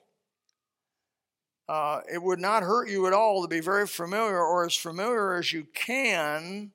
uh, it would not hurt you at all to be very familiar or as familiar as you can